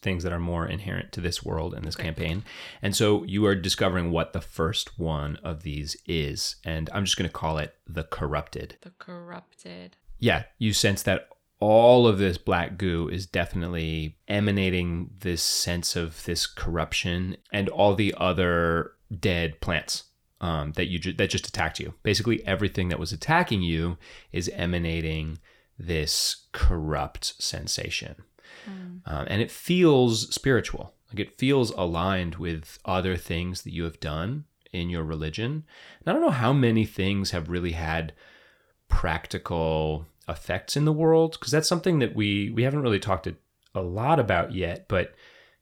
things that are more inherent to this world and this Good. campaign and so you are discovering what the first one of these is and i'm just going to call it the corrupted the corrupted yeah, you sense that all of this black goo is definitely emanating this sense of this corruption, and all the other dead plants um, that you ju- that just attacked you. Basically, everything that was attacking you is emanating this corrupt sensation, mm. um, and it feels spiritual. Like it feels aligned with other things that you have done in your religion. And I don't know how many things have really had practical effects in the world because that's something that we we haven't really talked a lot about yet but